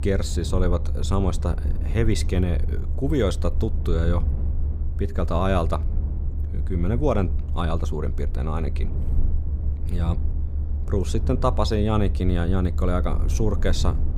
Kerssis olivat samoista heviskene kuvioista tuttuja jo pitkältä ajalta, kymmenen vuoden ajalta suurin piirtein ainakin. Ja Bruce sitten tapasi Janikin ja Janik oli aika surkeassa